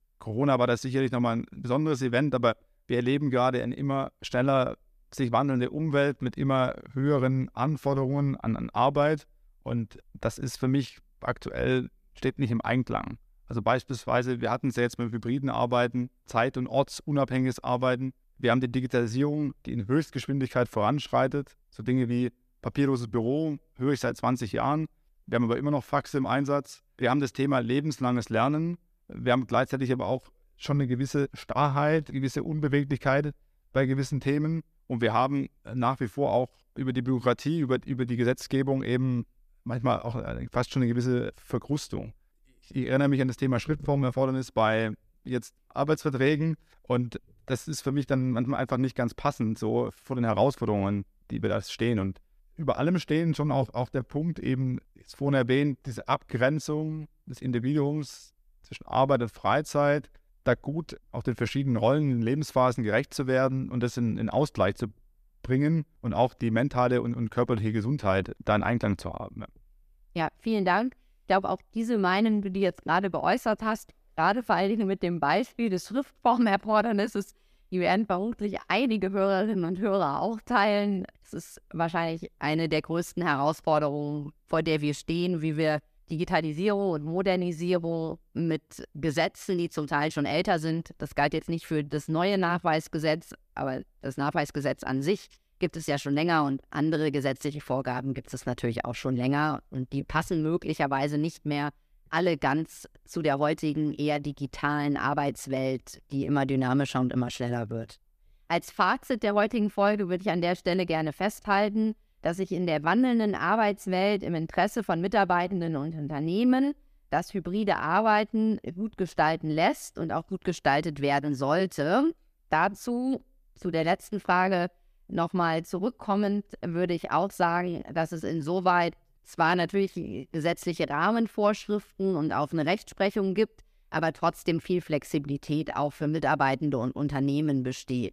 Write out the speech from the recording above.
Corona war das sicherlich nochmal ein besonderes Event, aber wir erleben gerade eine immer schneller sich wandelnde Umwelt mit immer höheren Anforderungen an, an Arbeit. Und das ist für mich aktuell, steht nicht im Einklang. Also beispielsweise, wir hatten es ja jetzt mit hybriden Arbeiten, zeit- und ortsunabhängiges Arbeiten. Wir haben die Digitalisierung, die in Höchstgeschwindigkeit voranschreitet. So Dinge wie papierloses Büro höre ich seit 20 Jahren. Wir haben aber immer noch Faxe im Einsatz. Wir haben das Thema lebenslanges Lernen. Wir haben gleichzeitig aber auch schon eine gewisse Starrheit, eine gewisse Unbeweglichkeit bei gewissen Themen. Und wir haben nach wie vor auch über die Bürokratie, über, über die Gesetzgebung eben manchmal auch fast schon eine gewisse Verkrustung. Ich erinnere mich an das Thema Schriftformerfordernis bei jetzt Arbeitsverträgen und das ist für mich dann manchmal einfach nicht ganz passend, so vor den Herausforderungen, die über das stehen. Und über allem stehen schon auch, auch der Punkt eben, es vorhin erwähnt, diese Abgrenzung des Individuums zwischen Arbeit und Freizeit, da gut auch den verschiedenen Rollen in den Lebensphasen gerecht zu werden und das in, in Ausgleich zu bringen und auch die mentale und, und körperliche Gesundheit da in Einklang zu haben. Ja, ja vielen Dank. Ich glaube, auch diese meinen, die du jetzt gerade geäußert hast, gerade vor allen Dingen mit dem Beispiel des Schriftformerfordernisses, die werden behutlich einige Hörerinnen und Hörer auch teilen. Es ist wahrscheinlich eine der größten Herausforderungen, vor der wir stehen, wie wir Digitalisierung und Modernisierung mit Gesetzen, die zum Teil schon älter sind, das galt jetzt nicht für das neue Nachweisgesetz, aber das Nachweisgesetz an sich, gibt es ja schon länger und andere gesetzliche Vorgaben gibt es natürlich auch schon länger und die passen möglicherweise nicht mehr alle ganz zu der heutigen eher digitalen Arbeitswelt, die immer dynamischer und immer schneller wird. Als Fazit der heutigen Folge würde ich an der Stelle gerne festhalten, dass sich in der wandelnden Arbeitswelt im Interesse von Mitarbeitenden und Unternehmen das hybride Arbeiten gut gestalten lässt und auch gut gestaltet werden sollte. Dazu zu der letzten Frage. Nochmal zurückkommend würde ich auch sagen, dass es insoweit zwar natürlich gesetzliche Rahmenvorschriften und auch eine Rechtsprechung gibt, aber trotzdem viel Flexibilität auch für Mitarbeitende und Unternehmen